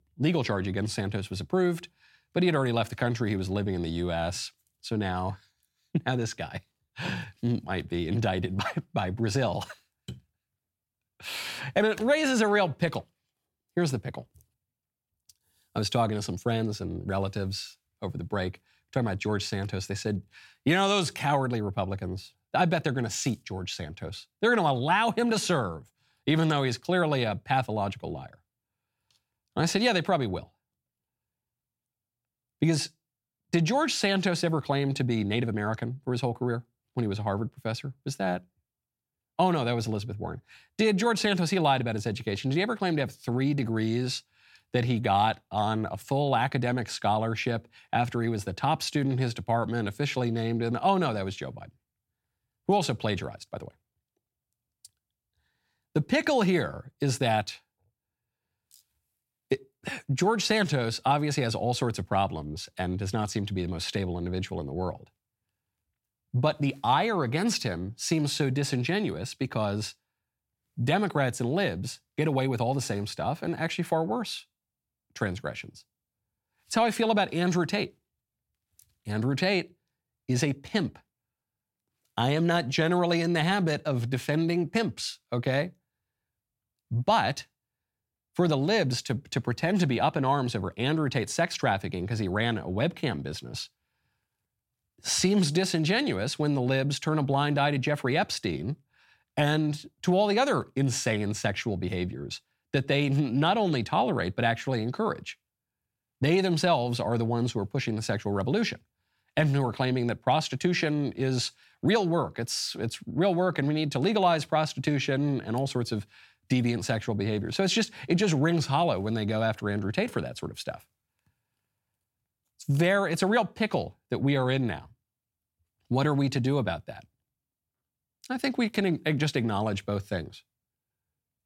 legal charge against Santos was approved, but he had already left the country. He was living in the U.S. So now, now this guy might be indicted by, by Brazil. And it raises a real pickle. Here's the pickle. I was talking to some friends and relatives over the break, talking about George Santos. They said, You know, those cowardly Republicans, I bet they're going to seat George Santos. They're going to allow him to serve, even though he's clearly a pathological liar. And I said, Yeah, they probably will. Because did George Santos ever claim to be Native American for his whole career when he was a Harvard professor? Was that oh no that was elizabeth warren did george santos he lied about his education did he ever claim to have three degrees that he got on a full academic scholarship after he was the top student in his department officially named and oh no that was joe biden who also plagiarized by the way the pickle here is that it, george santos obviously has all sorts of problems and does not seem to be the most stable individual in the world but the ire against him seems so disingenuous because Democrats and Libs get away with all the same stuff and actually far worse transgressions. That's how I feel about Andrew Tate. Andrew Tate is a pimp. I am not generally in the habit of defending pimps, okay? But for the Libs to, to pretend to be up in arms over Andrew Tate's sex trafficking because he ran a webcam business. Seems disingenuous when the libs turn a blind eye to Jeffrey Epstein and to all the other insane sexual behaviors that they not only tolerate but actually encourage. They themselves are the ones who are pushing the sexual revolution and who are claiming that prostitution is real work. It's, it's real work and we need to legalize prostitution and all sorts of deviant sexual behaviors. So it's just, it just rings hollow when they go after Andrew Tate for that sort of stuff. It's it's a real pickle that we are in now. What are we to do about that? I think we can just acknowledge both things.